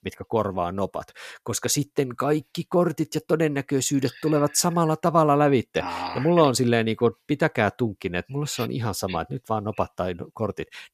mitkä korvaa nopat, koska sitten kaikki kortit ja todennäköisyydet tulevat samalla tavalla lävitte. Ja mulla on silleen niin kuin, pitäkää tunkkinen, että mulla se on ihan sama, että nyt vaan nopat tai kortit.